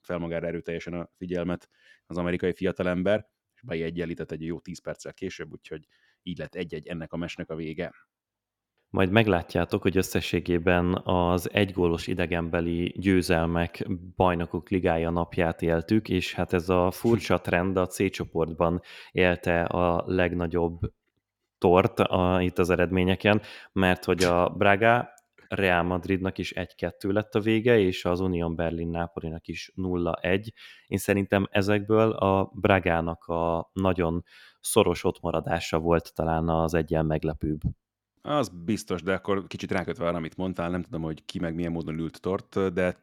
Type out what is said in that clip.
fel magára erőteljesen a figyelmet az amerikai fiatalember, és bejegyelített egy jó tíz perccel később, úgyhogy így lett egy-egy ennek a mesnek a vége. Majd meglátjátok, hogy összességében az egygólos idegenbeli győzelmek bajnokok ligája napját éltük, és hát ez a furcsa trend a C csoportban élte a legnagyobb tort a, itt az eredményeken, mert hogy a Braga Real Madridnak is 1-2 lett a vége, és az Union Berlin Napolinak is 0-1. Én szerintem ezekből a Bragának a nagyon szoros ottmaradása volt talán az egyen meglepőbb. Az biztos, de akkor kicsit rákötve arra, amit mondtál, nem tudom, hogy ki meg milyen módon ült tort, de